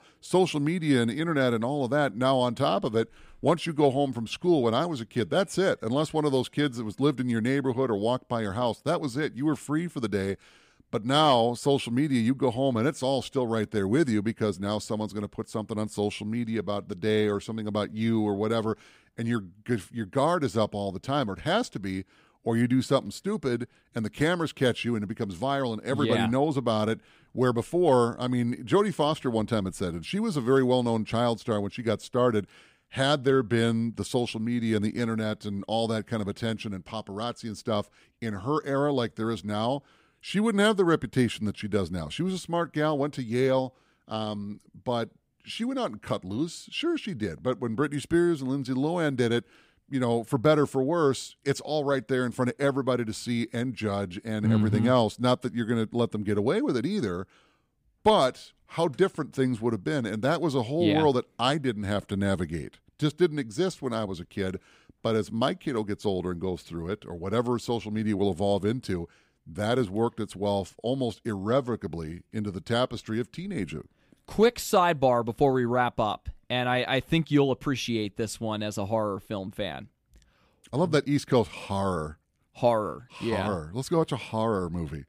social media and internet and all of that now on top of it once you go home from school when i was a kid that's it unless one of those kids that was lived in your neighborhood or walked by your house that was it you were free for the day but now social media you go home and it's all still right there with you because now someone's going to put something on social media about the day or something about you or whatever and your, your guard is up all the time or it has to be or you do something stupid, and the cameras catch you, and it becomes viral, and everybody yeah. knows about it. Where before, I mean, Jodie Foster one time had said it. She was a very well-known child star when she got started. Had there been the social media and the internet and all that kind of attention and paparazzi and stuff in her era, like there is now, she wouldn't have the reputation that she does now. She was a smart gal, went to Yale, um, but she went out and cut loose. Sure, she did. But when Britney Spears and Lindsay Lohan did it. You know, for better or for worse, it's all right there in front of everybody to see and judge and mm-hmm. everything else. Not that you're going to let them get away with it either, but how different things would have been. And that was a whole yeah. world that I didn't have to navigate, just didn't exist when I was a kid. But as my kiddo gets older and goes through it, or whatever social media will evolve into, that has worked its wealth almost irrevocably into the tapestry of teenagers. Quick sidebar before we wrap up. And I, I think you'll appreciate this one as a horror film fan. I love that East Coast horror. Horror. horror. Yeah. Horror. Let's go watch a horror movie.